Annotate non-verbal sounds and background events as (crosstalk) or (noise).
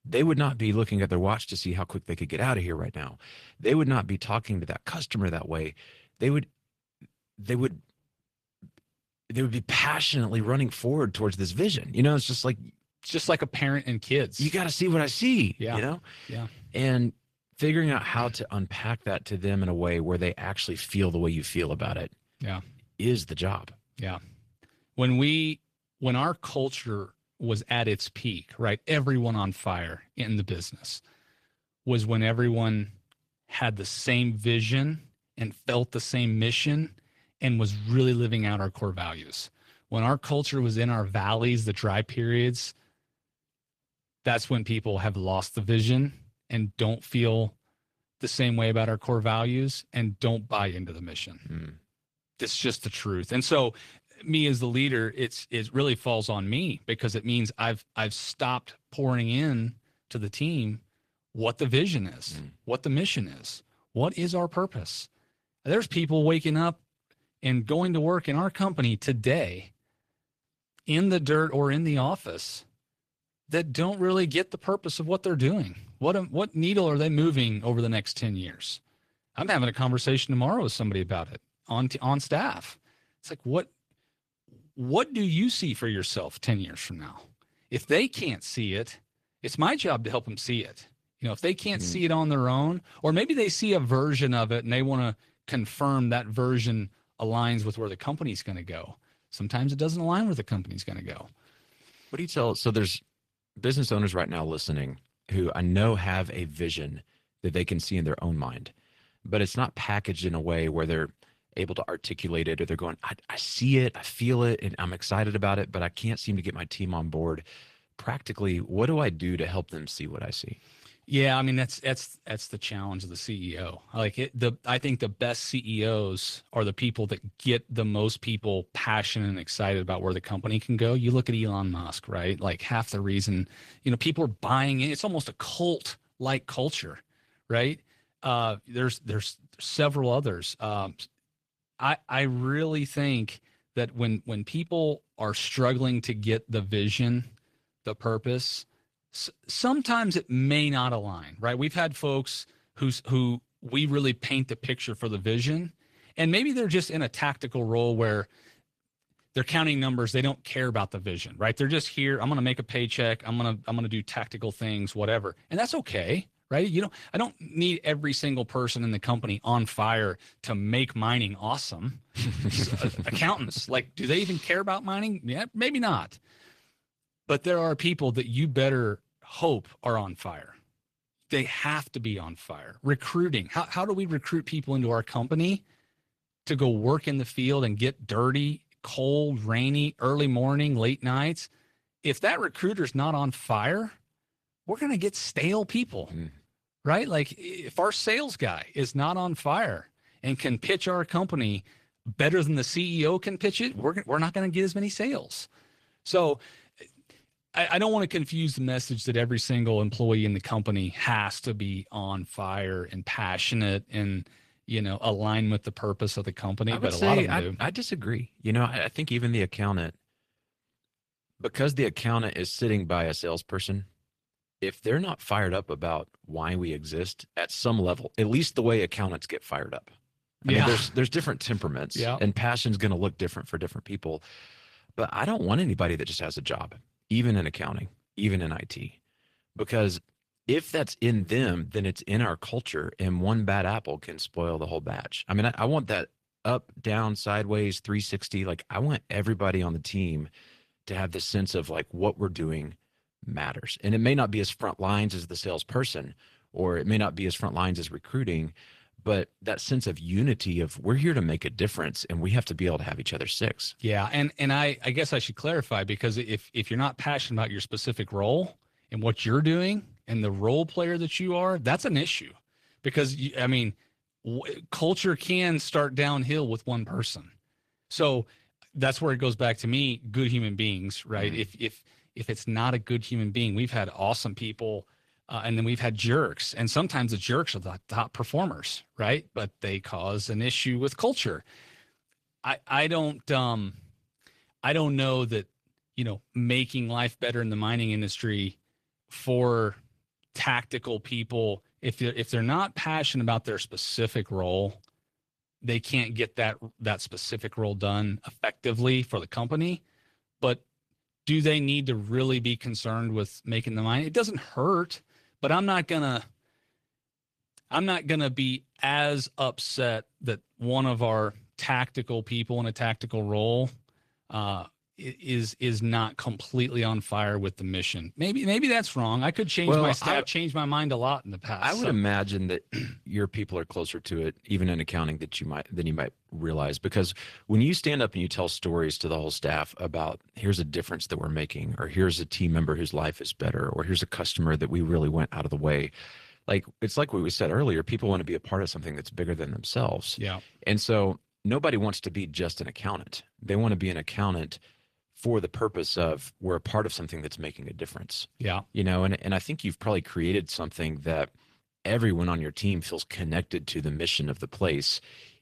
They would not be looking at their watch to see how quick they could get out of here right now. They would not be talking to that customer that way. They would, they would, they would be passionately running forward towards this vision you know it's just like just like a parent and kids you got to see what i see yeah. you know yeah and figuring out how to unpack that to them in a way where they actually feel the way you feel about it yeah is the job yeah when we when our culture was at its peak right everyone on fire in the business was when everyone had the same vision and felt the same mission and was really living out our core values. When our culture was in our valleys, the dry periods, that's when people have lost the vision and don't feel the same way about our core values and don't buy into the mission. That's mm. just the truth. And so me as the leader, it's it really falls on me because it means I've I've stopped pouring in to the team what the vision is, mm. what the mission is, what is our purpose? There's people waking up and going to work in our company today in the dirt or in the office that don't really get the purpose of what they're doing what what needle are they moving over the next 10 years i'm having a conversation tomorrow with somebody about it on on staff it's like what what do you see for yourself 10 years from now if they can't see it it's my job to help them see it you know if they can't mm-hmm. see it on their own or maybe they see a version of it and they want to confirm that version Aligns with where the company's going to go. Sometimes it doesn't align where the company's going to go. What do you tell? So there's business owners right now listening who I know have a vision that they can see in their own mind, but it's not packaged in a way where they're able to articulate it. Or they're going, I, I see it, I feel it, and I'm excited about it, but I can't seem to get my team on board. Practically, what do I do to help them see what I see? Yeah, I mean, that's, that's, that's the challenge of the CEO. Like it, the, I think the best CEOs are the people that get the most people passionate and excited about where the company can go. You look at Elon Musk, right? Like half the reason, you know, people are buying in. It. It's almost a cult like culture, right? Uh, there's, there's several others. Um, I, I really think that when, when people are struggling to get the vision, the purpose, Sometimes it may not align right we 've had folks who's, who we really paint the picture for the vision, and maybe they 're just in a tactical role where they 're counting numbers they don 't care about the vision right they 're just here i 'm going to make a paycheck i'm gonna i 'm gonna do tactical things whatever and that 's okay right you know i don 't need every single person in the company on fire to make mining awesome (laughs) accountants like do they even care about mining yeah maybe not, but there are people that you better Hope are on fire. They have to be on fire. Recruiting. How, how do we recruit people into our company to go work in the field and get dirty, cold, rainy, early morning, late nights? If that recruiter's not on fire, we're going to get stale people, mm-hmm. right? Like if our sales guy is not on fire and can pitch our company better than the CEO can pitch it, we're, we're not going to get as many sales. So, I don't want to confuse the message that every single employee in the company has to be on fire and passionate and, you know, align with the purpose of the company. I would but say a lot of them I, do. I disagree. You know, I think even the accountant, because the accountant is sitting by a salesperson, if they're not fired up about why we exist at some level, at least the way accountants get fired up. I yeah, mean, there's there's different temperaments. Yeah. And passion's gonna look different for different people. But I don't want anybody that just has a job even in accounting even in it because if that's in them then it's in our culture and one bad apple can spoil the whole batch i mean i, I want that up down sideways 360 like i want everybody on the team to have the sense of like what we're doing matters and it may not be as front lines as the salesperson or it may not be as front lines as recruiting but that sense of unity of we're here to make a difference, and we have to be able to have each other six yeah and and i I guess I should clarify because if if you're not passionate about your specific role and what you're doing and the role player that you are, that's an issue because you, i mean w- culture can start downhill with one person, so that's where it goes back to me, good human beings right mm. if if if it's not a good human being, we've had awesome people. Uh, and then we've had jerks, and sometimes the jerks are the top performers, right? But they cause an issue with culture. I I don't um, I don't know that you know making life better in the mining industry for tactical people, if you're, if they're not passionate about their specific role, they can't get that that specific role done effectively for the company. But do they need to really be concerned with making the mine? It doesn't hurt. But I'm not gonna. I'm not gonna be as upset that one of our tactical people in a tactical role. Uh, is is not completely on fire with the mission. Maybe maybe that's wrong. I could change well, my w- change my mind a lot in the past. I so. would imagine that your people are closer to it, even in accounting, that you might than you might realize. Because when you stand up and you tell stories to the whole staff about here's a difference that we're making, or here's a team member whose life is better, or here's a customer that we really went out of the way. Like it's like what we said earlier, people want to be a part of something that's bigger than themselves. Yeah. And so nobody wants to be just an accountant. They want to be an accountant for the purpose of we're a part of something that's making a difference. Yeah, you know, and, and I think you've probably created something that everyone on your team feels connected to the mission of the place,